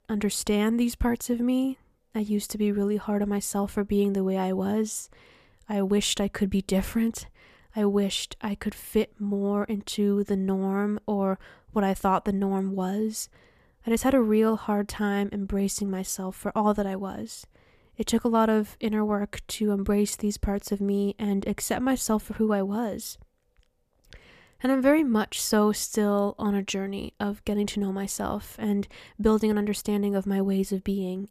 understand these parts of me. I used to be really hard on myself for being the way I was. I wished I could be different. I wished I could fit more into the norm or what I thought the norm was. I just had a real hard time embracing myself for all that I was. It took a lot of inner work to embrace these parts of me and accept myself for who I was. And I'm very much so still on a journey of getting to know myself and building an understanding of my ways of being